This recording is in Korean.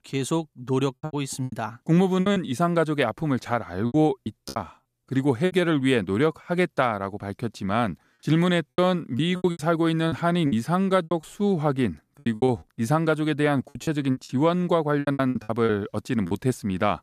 계속 노력하고 있습니다. 국무부는 이산가족의 아픔을 잘 알고 있다. 그리고 해결을 위해 노력하겠다라고 밝혔지만 질문했던 미국에 살고 있는 한인 이상가족 수 확인 그리고 이상가족에 대한 구체적인 지원과 관련한 답을 얻지는 못했습니다.